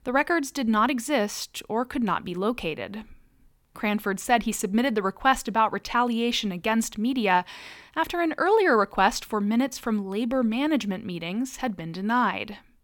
the records did not exist or could not be located. Cranford said he submitted the request about retaliation against media after an earlier request for minutes from labor management meetings had been denied.